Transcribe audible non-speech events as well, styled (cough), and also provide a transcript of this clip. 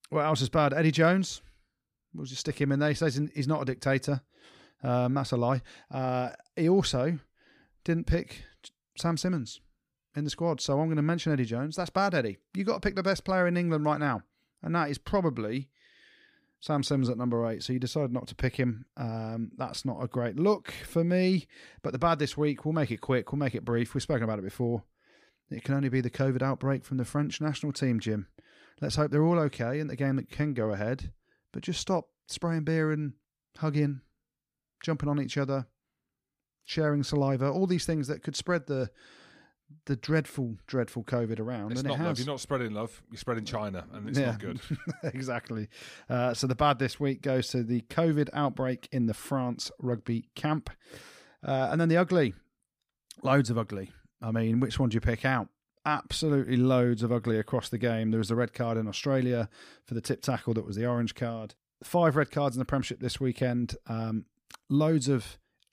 what else is bad? Eddie Jones, we'll just stick him in there. He says he's not a dictator. Um, that's a lie. Uh, he also didn't pick Sam Simmons in the squad. So I'm going to mention Eddie Jones. That's bad, Eddie. You've got to pick the best player in England right now. And that is probably. Sam Simms at number eight, so you decided not to pick him. Um, that's not a great look for me, but the bad this week, we'll make it quick. We'll make it brief. We've spoken about it before. It can only be the COVID outbreak from the French national team, Jim. Let's hope they're all okay in the game that can go ahead, but just stop spraying beer and hugging, jumping on each other, sharing saliva, all these things that could spread the the dreadful, dreadful COVID around. It's and not it has. love. You're not spreading love. You're spreading China, and it's yeah. not good. (laughs) exactly. Uh, so the bad this week goes to the COVID outbreak in the France rugby camp. Uh, and then the ugly. Loads of ugly. I mean, which one do you pick out? Absolutely loads of ugly across the game. There was a the red card in Australia for the tip tackle that was the orange card. Five red cards in the Premiership this weekend. Um, loads of...